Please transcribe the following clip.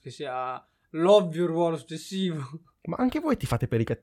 che sia l'ovvio ruolo successivo. Ma anche voi ti fate per i